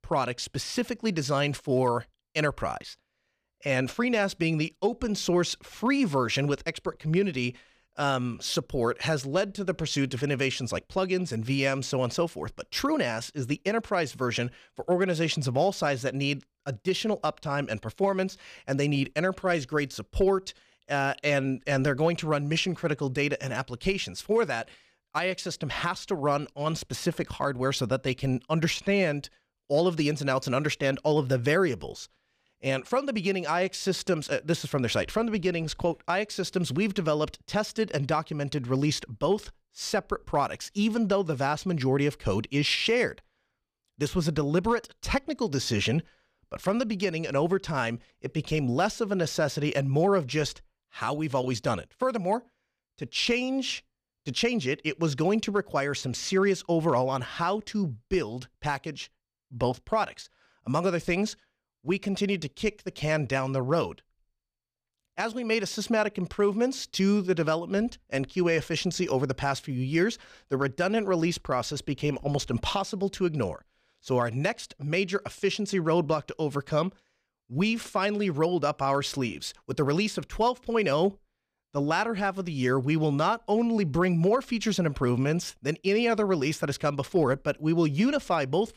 product specifically designed for enterprise. And FreeNAS, being the open source free version with expert community um, support, has led to the pursuit of innovations like plugins and VMs, so on and so forth. But TrueNAS is the enterprise version for organizations of all sizes that need additional uptime and performance, and they need enterprise grade support. Uh, and and they're going to run mission critical data and applications for that. IX system has to run on specific hardware so that they can understand all of the ins and outs and understand all of the variables. And from the beginning, IX systems. Uh, this is from their site. From the beginnings, quote, IX systems. We've developed, tested, and documented, released both separate products, even though the vast majority of code is shared. This was a deliberate technical decision, but from the beginning and over time, it became less of a necessity and more of just how we've always done it. Furthermore, to change, to change it, it was going to require some serious overhaul on how to build package both products. Among other things, we continued to kick the can down the road. As we made a systematic improvements to the development and QA efficiency over the past few years, the redundant release process became almost impossible to ignore. So our next major efficiency roadblock to overcome We've finally rolled up our sleeves. With the release of 12.0, the latter half of the year, we will not only bring more features and improvements than any other release that has come before it, but we will unify both